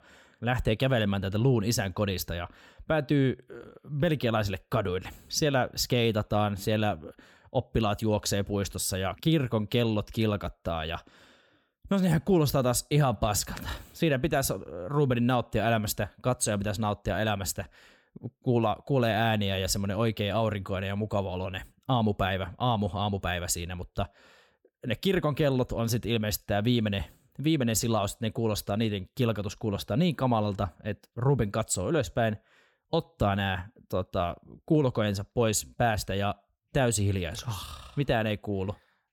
lähtee kävelemään tältä luun isän kodista. Ja päätyy belgialaisille kaduille. Siellä skeitataan, siellä oppilaat juoksee puistossa ja kirkon kellot kilkattaa. Ja... No niinhän kuulostaa taas ihan paskalta. Siinä pitäisi Rubenin nauttia elämästä, katsoja pitäisi nauttia elämästä kuulee ääniä ja semmoinen oikein aurinkoinen ja mukava aloinen. aamupäivä, aamu, aamupäivä siinä, mutta ne kirkon kellot on sitten ilmeisesti tämä viimeinen, viimeinen, silaus, että ne kuulostaa, niiden kilkatus kuulostaa niin kamalalta, että Ruben katsoo ylöspäin, ottaa nämä tota, kuulokojensa pois päästä ja täysi hiljaisuus. Mitään ei kuulu.